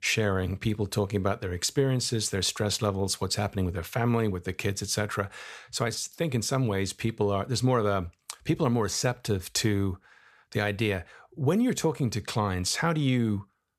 sharing people talking about their experiences, their stress levels what's happening with their family with the kids, et cetera. so I think in some ways people are there's more of a people are more receptive to the idea when you're talking to clients how do you